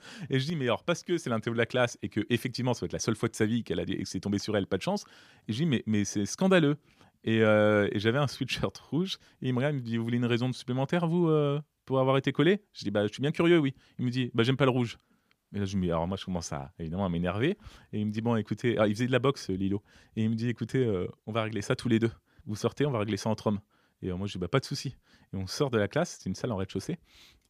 Et je dis, mais alors, parce que c'est l'intello de la classe et qu'effectivement, ça va être la seule fois de sa vie qu'elle s'est que tombée sur elle, pas de chance. Et je dis, mais, mais c'est scandaleux. Et, euh, et j'avais un sweat-shirt rouge. Et il me, regarde, il me dit, vous voulez une raison de supplémentaire, vous euh... Avoir été collé, je dis, bah, je suis bien curieux, oui. Il me dit, bah, j'aime pas le rouge. Et là, je me dis, alors, moi, je commence à, évidemment à m'énerver. Et il me dit, bon, écoutez, alors, il faisait de la boxe, Lilo. Et il me dit, écoutez, euh, on va régler ça tous les deux. Vous sortez, on va régler ça entre hommes. Et alors, moi, je dis, bah, pas de souci. Et on sort de la classe, c'est une salle en rez-de-chaussée.